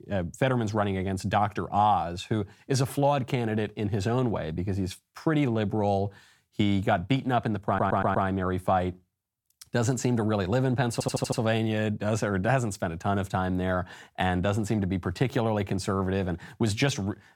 uh, Fetterman's running against Dr. Oz, who is a flawed candidate in his own way because he's pretty liberal. He got beaten up in the primary fight. Doesn't seem to really live in Pennsylvania, doesn't spend a ton of time there, and doesn't seem to be particularly conservative, and was just,